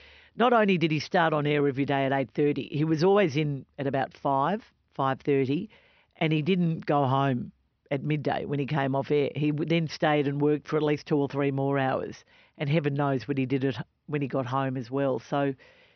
not only did he start on air every day at 8:30 he was always in at about 5 5:30 and he didn't go home at midday when he came off air he then stayed and worked for at least two or three more hours and heaven knows what he did it when he got home as well, so